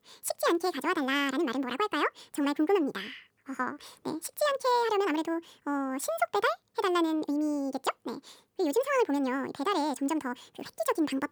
식지 않게 가져와달라라는 말은 뭐라고 할까요? 정말 궁금합니다. 어허. 네. 식지 않게 하려면 아무래도, 어, 신속 배달 해달라는 의미겠죠? 네. 그리고 요즘 상황을 보면요 이 배달에 점점 더그 획기적인